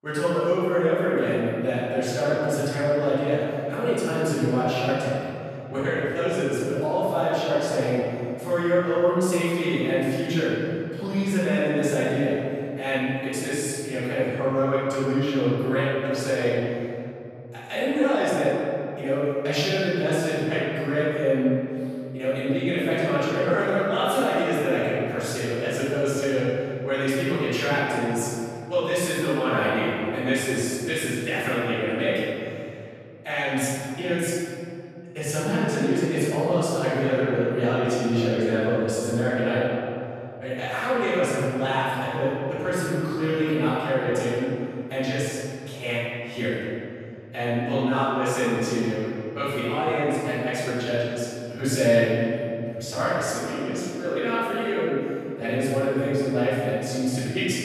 were told over and over again that their startup was a terrible idea how many times have you watched shark tank where it closes with all five sharks saying for your own safety and future please abandon this idea and it's this you know kind of heroic delusional grit of saying i didn't realize that you know i should have invested my grit in you know in being an effective entrepreneur and there are lots of ideas that i could pursue as opposed to where these people get trapped is well this is the one idea and this is this is definitely going to make it and you know it's it's sometimes amusing it's almost i'll give the other reality tv show example of this is american idol right how many of us have laughed at the the person who clearly cannot carry a tune and just can't hear it and will not listen to both the audience and expert judges who say, I'm sorry, singing is really not for you. And that is one of the things in life that seems to be